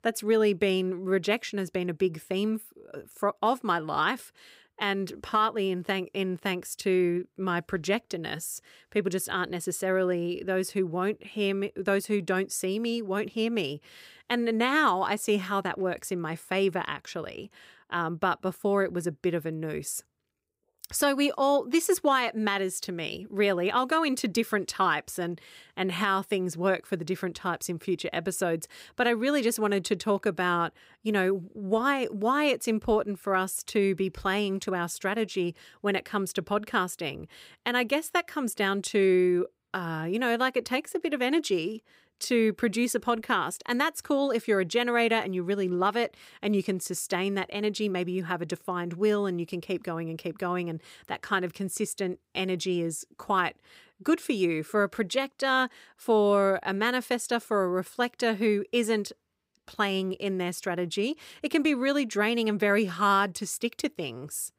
That's really been, rejection has been a big theme of my life. And partly in in thanks to my projectedness, people just aren't necessarily, those who won't hear me, those who don't see me won't hear me. And now I see how that works in my favor, actually. Um, But before it was a bit of a noose. So we all. This is why it matters to me, really. I'll go into different types and and how things work for the different types in future episodes. But I really just wanted to talk about, you know, why why it's important for us to be playing to our strategy when it comes to podcasting. And I guess that comes down to, uh, you know, like it takes a bit of energy. To produce a podcast. And that's cool if you're a generator and you really love it and you can sustain that energy. Maybe you have a defined will and you can keep going and keep going. And that kind of consistent energy is quite good for you. For a projector, for a manifester, for a reflector who isn't playing in their strategy, it can be really draining and very hard to stick to things.